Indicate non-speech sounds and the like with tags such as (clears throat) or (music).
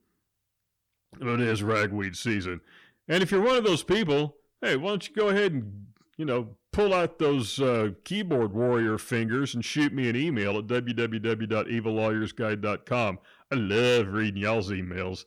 (clears throat) it is ragweed season. And if you're one of those people, Hey, why don't you go ahead and, you know, Pull out those uh, keyboard warrior fingers and shoot me an email at www.evillawyersguide.com. I love reading y'all's emails.